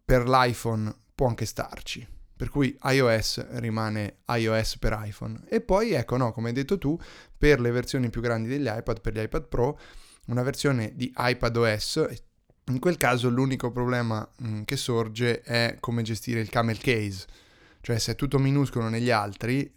per l'iPhone può anche starci. Per cui iOS rimane iOS per iPhone. E poi, ecco, no, come hai detto tu, per le versioni più grandi degli iPad, per gli iPad Pro, una versione di iPad OS. In quel caso, l'unico problema mh, che sorge è come gestire il camel case. Cioè, se è tutto minuscolo negli altri,